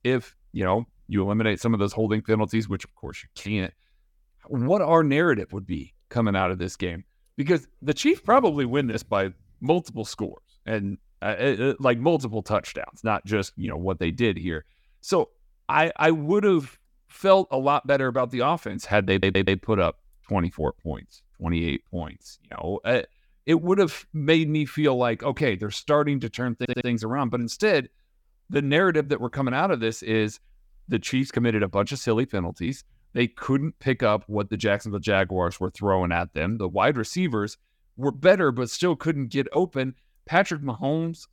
if, you know, you eliminate some of those holding penalties, which, of course, you can't. What our narrative would be coming out of this game? Because the Chiefs probably win this by multiple scores. And... Uh, uh, like multiple touchdowns not just you know what they did here so i, I would have felt a lot better about the offense had they put up 24 points 28 points you know uh, it would have made me feel like okay they're starting to turn things around but instead the narrative that we're coming out of this is the chiefs committed a bunch of silly penalties they couldn't pick up what the jacksonville jaguars were throwing at them the wide receivers were better but still couldn't get open Patrick Mahomes